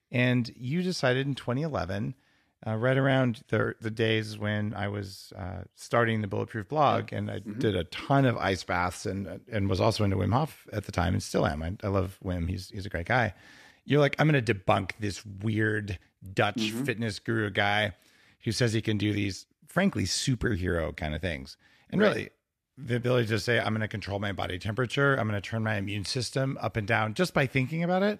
and you decided in 2011. Uh, right around the the days when I was uh, starting the Bulletproof blog, and I mm-hmm. did a ton of ice baths and and was also into Wim Hof at the time and still am. I, I love Wim, he's, he's a great guy. You're like, I'm going to debunk this weird Dutch mm-hmm. fitness guru guy who says he can do these, frankly, superhero kind of things. And right. really, mm-hmm. the ability to say, I'm going to control my body temperature, I'm going to turn my immune system up and down just by thinking about it.